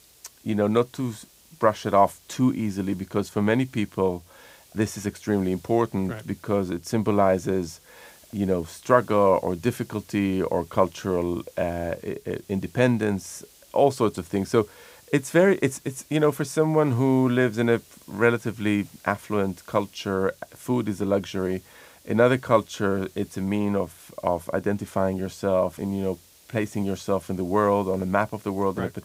you know not to brush it off too easily because for many people this is extremely important right. because it symbolizes you know struggle or difficulty or cultural uh, independence all sorts of things so it's very it's it's you know for someone who lives in a relatively affluent culture food is a luxury in other culture it's a mean of of identifying yourself and you know Placing yourself in the world on a map of the world right. in a